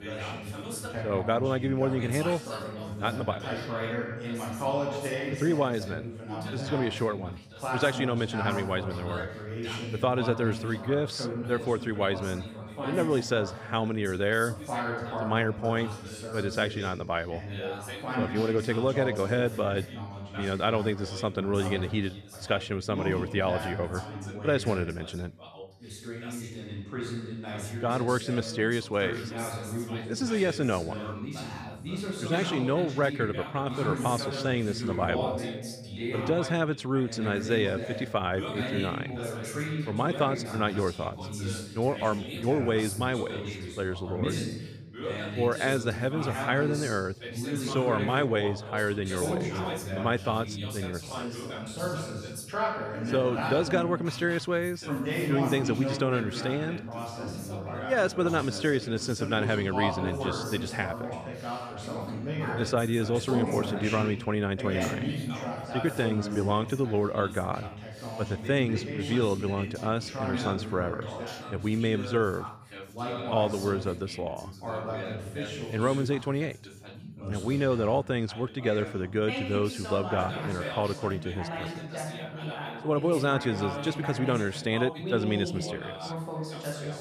so god will not give you more than you can handle not in the bible the three wise men this is going to be a short one there's actually no mention of how many wise men there were the thought is that there's three gifts therefore three wise men but it never really says how many are there it's a minor point but it's actually not in the bible so if you want to go take a look at it go ahead but you know i don't think this is something really to get in a heated discussion with somebody over theology over but i just wanted to mention it god works in mysterious ways this is a yes and no one. There's actually no record of a prophet or apostle saying this in the Bible, but it does have its roots in Isaiah 55 8 through 9. For my thoughts are not your thoughts, nor are your ways my ways, declares the Lord. For as the heavens are higher than the earth, so are my ways higher than your ways, and my thoughts than your thoughts. So does God work in mysterious ways, doing things that we just don't understand? Yes, but they're not mysterious in the sense of not having a reason and just they just happen. This idea is also reinforced in Deuteronomy 29:29. 29, 29. The secret things belong to the Lord our God, but the things revealed belong to us and our sons forever, that we may observe all the words of this law. In Romans 8:28, and we know that all things work together for the good to those who love God and are called according to his purpose. So what it boils down to is, is just because we don't understand it doesn't mean it's mysterious.